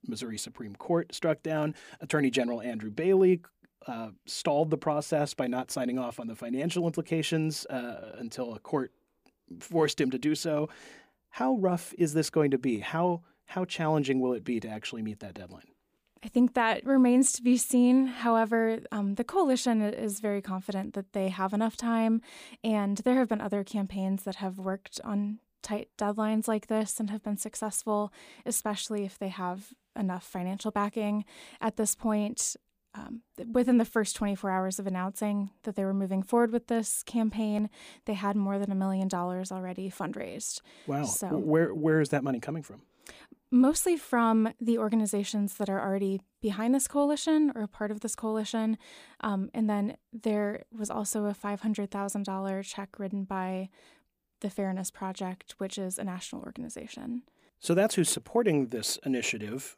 Missouri Supreme Court struck down. Attorney General Andrew Bailey uh, stalled the process by not signing off on the financial implications uh, until a court forced him to do so. How rough is this going to be? How how challenging will it be to actually meet that deadline? I think that remains to be seen. However, um, the coalition is very confident that they have enough time. And there have been other campaigns that have worked on tight deadlines like this and have been successful, especially if they have enough financial backing. At this point, um, within the first 24 hours of announcing that they were moving forward with this campaign, they had more than a million dollars already fundraised. Wow. So, where, where is that money coming from? mostly from the organizations that are already behind this coalition or a part of this coalition um, and then there was also a $500000 check written by the fairness project which is a national organization so that's who's supporting this initiative